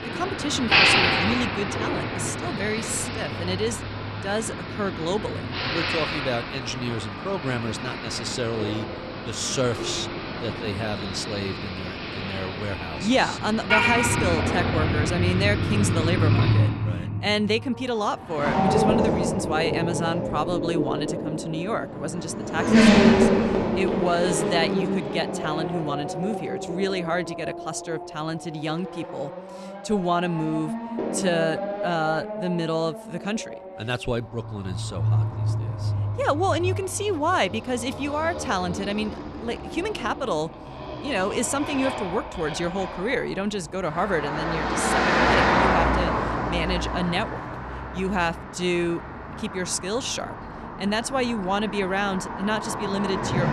The competition for sort of really good talent is still very stiff and it is does occur globally. And we're talking about engineers and programmers, not necessarily the serfs, that they have enslaved in their in their warehouses. Yeah, on the high skill tech workers. I mean, they're kings of the labor market. Right, and they compete a lot for it, which is one of the reasons why Amazon probably wanted to come to New York. It wasn't just the tax incentives; it was that you could get talent who wanted to move here. It's really hard to get a cluster of talented young people to want to move. To uh, the middle of the country, and that's why Brooklyn is so hot these days, yeah, well, and you can see why, because if you are talented, I mean, like human capital, you know, is something you have to work towards your whole career. You don't just go to Harvard and then you're just set for life. You have to manage a network. You have to keep your skills sharp. And that's why you want to be around and not just be limited to your